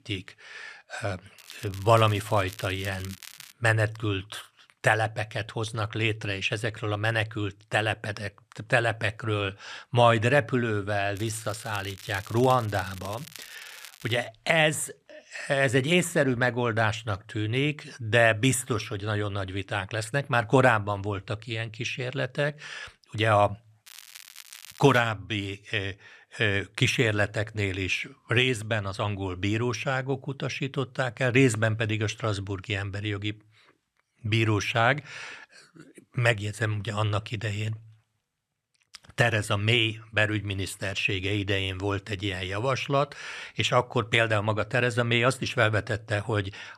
valami fajta ilyen menetkült telepeket hoznak létre, és ezekről a menekült telepekről majd repülővel visszaszállítják Ruandába. Ugye ez, ez egy észszerű megoldásnak tűnik, de biztos, hogy nagyon nagy viták lesznek. Már korábban voltak ilyen kísérletek, ugye a korábbi kísérleteknél is részben az angol bíróságok utasították el, részben pedig a Strasburgi Emberi Jogi Bíróság. Megjegyzem, ugye annak idején. Tereza May berügyminisztersége idején volt egy ilyen javaslat, és akkor például maga Tereza May azt is felvetette, hogy